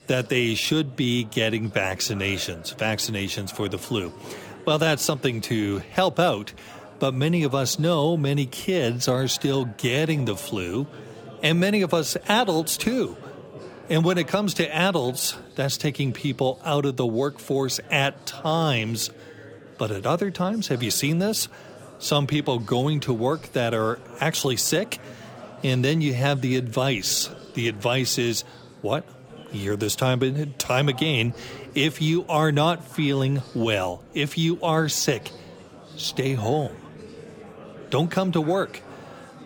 that they should be getting vaccinations, vaccinations for the flu. Well, that's something to help out, but many of us know many kids are still getting the flu, and many of us adults too. And when it comes to adults, that's taking people out of the workforce at times, but at other times, have you seen this? Some people going to work that are actually sick, and then you have the advice. The advice is what? year this time but time again if you are not feeling well if you are sick stay home don't come to work.